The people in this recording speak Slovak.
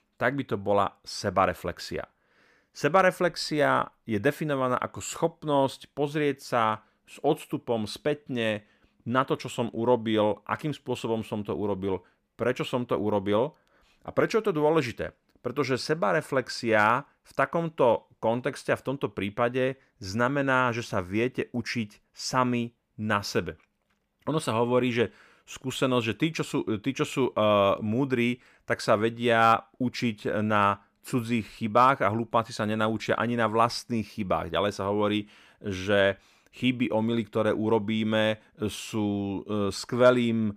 tak by to bola sebareflexia. Sebareflexia je definovaná ako schopnosť pozrieť sa s odstupom spätne na to, čo som urobil, akým spôsobom som to urobil, prečo som to urobil a prečo je to dôležité. Pretože sebareflexia v takomto kontexte a v tomto prípade znamená, že sa viete učiť sami na sebe. Ono sa hovorí, že skúsenosť, že tí, čo sú, sú uh, múdri, tak sa vedia učiť na cudzích chybách a hlupáci sa nenaučia ani na vlastných chybách. Ďalej sa hovorí, že chyby, omily, ktoré urobíme, sú skvelým,